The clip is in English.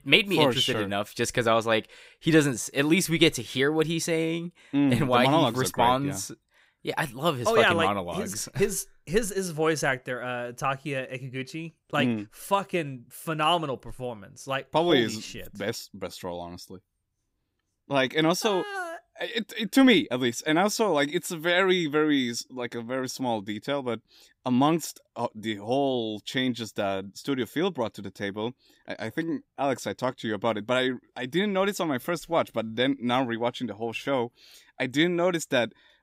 made me For interested sure. enough just because I was like, he doesn't. At least we get to hear what he's saying mm, and why he responds. Great, yeah. yeah, I love his oh, fucking yeah, like, monologues. His, his his his voice actor, uh, Takia Ekiguchi, like mm. fucking phenomenal performance. Like probably his shit. best best role, honestly. Like and also. Uh, it, it to me at least, and also like it's a very, very like a very small detail, but amongst uh, the whole changes that Studio Feel brought to the table, I, I think Alex, I talked to you about it, but I I didn't notice on my first watch, but then now rewatching the whole show, I did not notice that